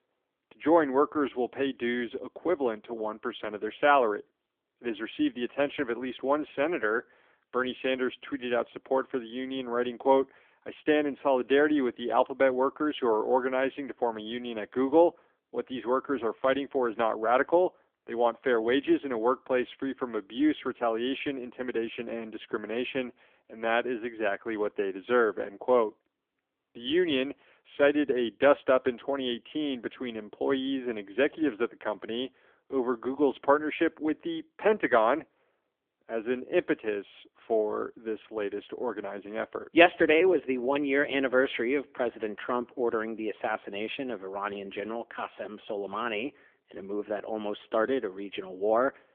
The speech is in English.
to join workers will pay dues equivalent to 1% of their salary it has received the attention of at least one senator bernie sanders tweeted out support for the union writing quote i stand in solidarity with the alphabet workers who are organizing to form a union at google what these workers are fighting for is not radical they want fair wages in a workplace free from abuse retaliation intimidation and discrimination and that is exactly what they deserve end quote the union cited a dust up in 2018 between employees and executives at the company over google's partnership with the pentagon as an impetus for this latest organizing effort yesterday was the one year anniversary of president trump ordering the assassination of iranian general qasem soleimani In a move that almost started a regional war,